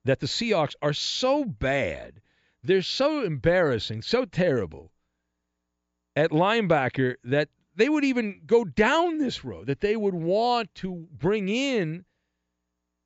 that the Seahawks are so bad? they're so embarrassing so terrible at linebacker that they would even go down this road that they would want to bring in